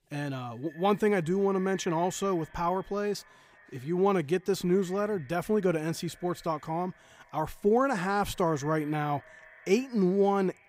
And uh, w- one thing I do want to mention also with power plays if you want to get this newsletter, definitely go to ncsports.com. Our four and a half stars right now. 8 and